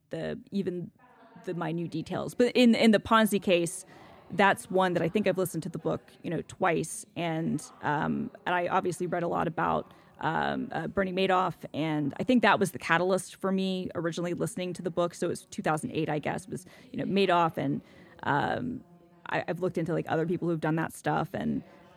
the even the minute details. But in in the Ponzi case that's one that I think I've listened to the book, you know, twice and um and I obviously read a lot about um uh Bernie Madoff and I think that was the catalyst for me originally listening to the book. So it was two thousand eight I guess it was, you know, Madoff and um I, I've looked into like other people who've done that stuff and